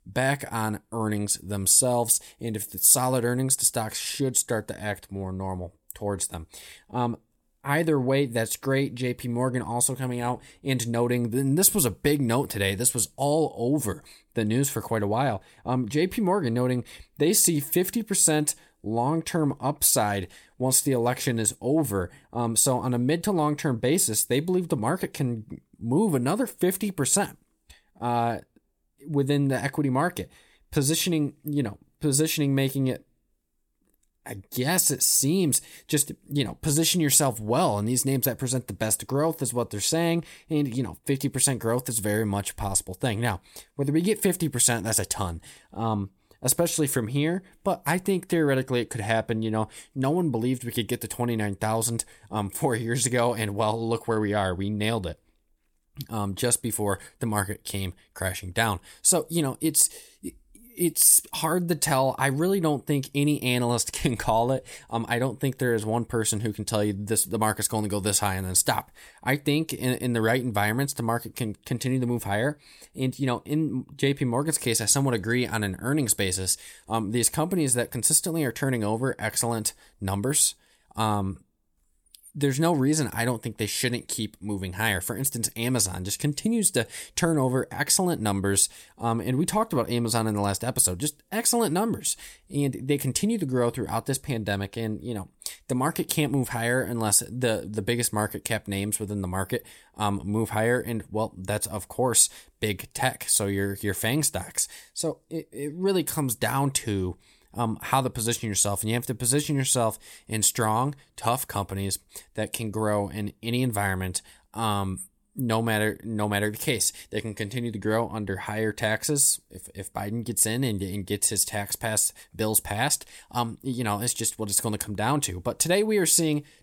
Back on earnings themselves, and if it's solid earnings, the stocks should start to act more normal towards them. Um, either way, that's great. JP Morgan also coming out and noting, then this was a big note today, this was all over the news for quite a while. Um, JP Morgan noting they see 50% long term upside once the election is over. Um, so, on a mid to long term basis, they believe the market can move another 50%. Uh, within the equity market. Positioning, you know, positioning making it I guess it seems, just, you know, position yourself well. And these names that present the best growth is what they're saying. And you know, 50% growth is very much a possible thing. Now, whether we get 50%, that's a ton. Um, especially from here, but I think theoretically it could happen, you know, no one believed we could get to 29,000 um four years ago and well, look where we are. We nailed it um just before the market came crashing down so you know it's it's hard to tell i really don't think any analyst can call it um i don't think there is one person who can tell you this the market's going to go this high and then stop i think in, in the right environments the market can continue to move higher and you know in jp morgan's case i somewhat agree on an earnings basis um these companies that consistently are turning over excellent numbers um there's no reason I don't think they shouldn't keep moving higher. For instance, Amazon just continues to turn over excellent numbers, um, and we talked about Amazon in the last episode. Just excellent numbers, and they continue to grow throughout this pandemic. And you know, the market can't move higher unless the the biggest market cap names within the market um, move higher. And well, that's of course big tech. So your your fang stocks. So it, it really comes down to. Um, how to position yourself and you have to position yourself in strong, tough companies that can grow in any environment, um, no matter no matter the case they can continue to grow under higher taxes if, if biden gets in and, and gets his tax pass bills passed um, you know it's just what it's going to come down to but today we are seeing